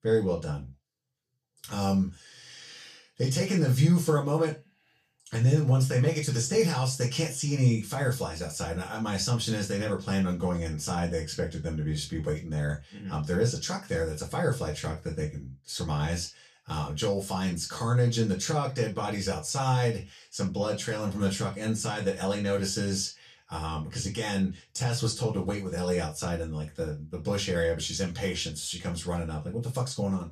very well done um, they've taken the view for a moment and then once they make it to the state house, they can't see any fireflies outside. And My assumption is they never planned on going inside; they expected them to be just be waiting there. Mm-hmm. Um, there is a truck there that's a firefly truck that they can surmise. Uh, Joel finds carnage in the truck, dead bodies outside, some blood trailing from the truck inside that Ellie notices. Um, because again, Tess was told to wait with Ellie outside in like the the bush area, but she's impatient. So she comes running up, like, "What the fuck's going on?"